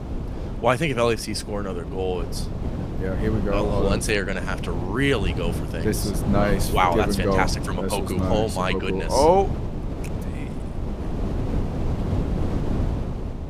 well, I think if LFC score another goal, it's – Yeah, here we go. Well, uh, Lenz, they are going to have to really go for things. This is nice. Um, wow, that's fantastic go. from Apoku. Nice. Oh, my a goodness. Oh.